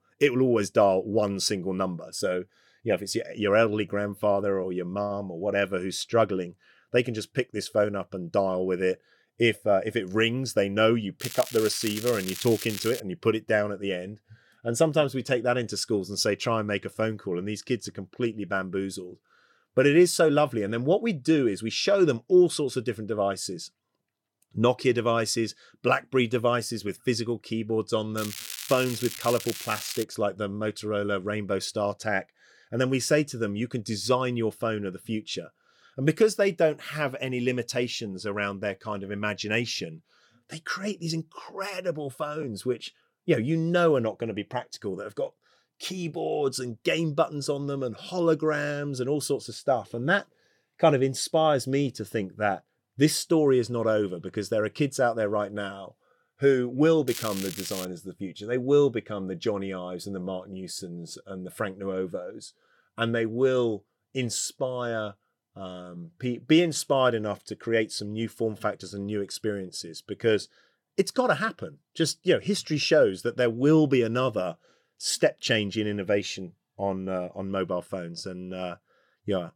it will always dial one single number. So yeah you know, if it's your elderly grandfather or your mom or whatever who's struggling, they can just pick this phone up and dial with it. if uh, If it rings, they know you pick up the receiver and you talk into it and you put it down at the end. And sometimes we take that into schools and say, try and make a phone call. And these kids are completely bamboozled. But it is so lovely. And then what we do is we show them all sorts of different devices, Nokia devices, Blackberry devices with physical keyboards on them, phones with colorful plastics like the Motorola, Rainbow Star Tack and then we say to them you can design your phone of the future and because they don't have any limitations around their kind of imagination they create these incredible phones which you know you know are not going to be practical they've got keyboards and game buttons on them and holograms and all sorts of stuff and that kind of inspires me to think that this story is not over because there are kids out there right now who will become the designers of the future they will become the johnny ives and the mark newsons and the frank Nuovo's. and they will inspire um, be, be inspired enough to create some new form factors and new experiences because it's got to happen just you know history shows that there will be another step change in innovation on uh, on mobile phones and uh, yeah